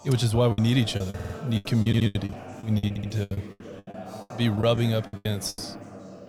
Yeah, which is why we need each other, need community. We need to be rubbing up against